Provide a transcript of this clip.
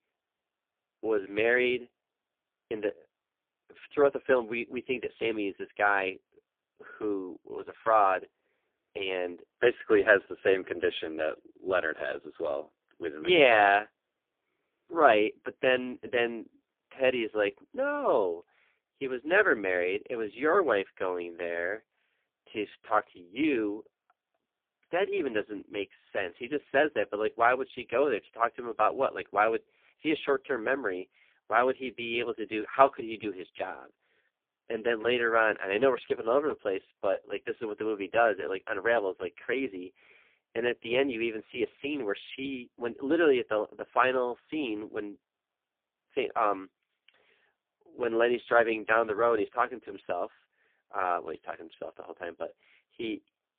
was married in the throughout the film we we think that Sammy is this guy who was a fraud and basically has the same condition that Leonard has as well we didn't mention Yeah that. right but then then Teddy's like no he was never married it was your wife going there to talk to you that even doesn't make sense. He just says that, but like, why would she go there to talk to him about what? Like, why would if he has short term memory, why would he be able to do? How could he do his job? And then later on, and I know we're skipping all over the place, but like, this is what the movie does. It like unravels like crazy. And at the end, you even see a scene where she when literally at the the final scene when say, um when Lenny's driving down the road and he's talking to himself. Uh, well, he's talking to himself the whole time, but he